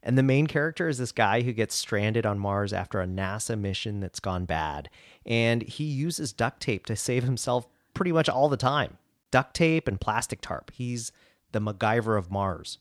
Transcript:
And the main character is this guy who gets stranded on Mars after a NASA mission that's gone bad. And he uses duct tape to save himself pretty much all the time duct tape and plastic tarp. He's the MacGyver of Mars.